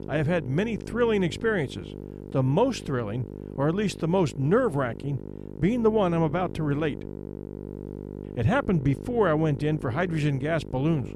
I have had many thrilling experiences. The most thrilling, or at least the most nerve wracking, being the one I am about to relate. It happened before I went in for hydrogen gas balloons.